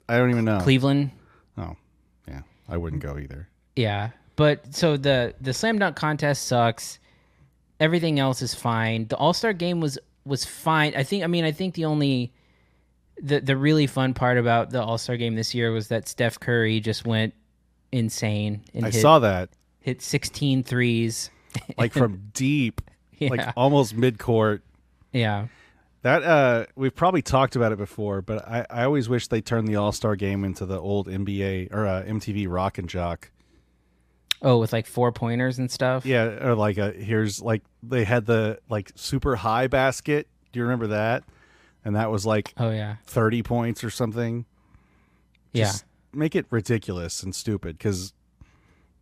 I don't even know. Cleveland. Oh, yeah. I wouldn't go either. Yeah, but so the, the slam dunk contest sucks. Everything else is fine. The all star game was was fine. I think. I mean, I think the only the, the really fun part about the all star game this year was that Steph Curry just went insane. And I hit, saw that hit 16 threes. like from deep, yeah. like almost mid court. Yeah, that uh, we've probably talked about it before, but I I always wish they turned the all star game into the old NBA or uh, MTV Rock and Jock oh with like four pointers and stuff yeah or like a here's like they had the like super high basket do you remember that and that was like oh yeah 30 points or something Just yeah make it ridiculous and stupid cuz